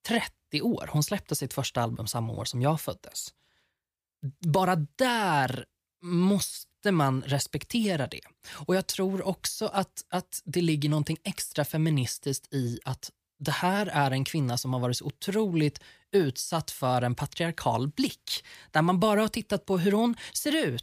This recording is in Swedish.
30 år. Hon släppte sitt första album samma år som jag föddes. Bara där måste man respektera det. Och Jag tror också att, att det ligger något extra feministiskt i att det här är en kvinna som har varit så otroligt utsatt för en patriarkal blick. Där man bara har tittat på hur hon ser